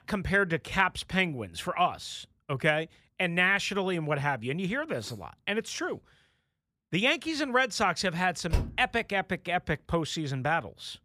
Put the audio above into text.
compared to Caps Penguins for us, okay? And nationally and what have you. And you hear this a lot. and it's true. the Yankees and Red Sox have had some epic epic epic postseason battles.